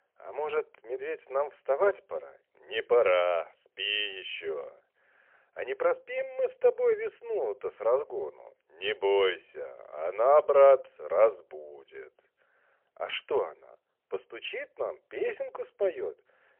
А может, медведь, нам вставать пора? Не пора, спи еще. А не проспим мы с тобой весну-то с разгону? Не бойся, она, брат, разбудет. А что она, Постучит нам, песенку споет.